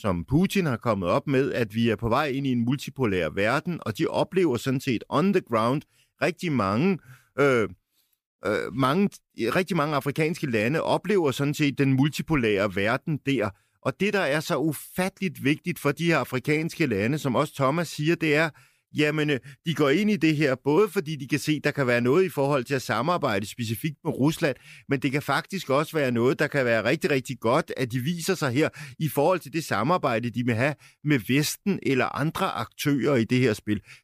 Putin har kommet op med, at vi er på vej ind i en multipolær verden, og de oplever sådan set on the ground rigtig mange... Øh, mange, rigtig mange afrikanske lande oplever sådan set den multipolære verden der. Og det, der er så ufatteligt vigtigt for de her afrikanske lande, som også Thomas siger, det er, jamen, de går ind i det her, både fordi de kan se, at der kan være noget i forhold til at samarbejde specifikt med Rusland, men det kan faktisk også være noget, der kan være rigtig, rigtig godt, at de viser sig her i forhold til det samarbejde, de vil have med Vesten eller andre aktører i det her spil.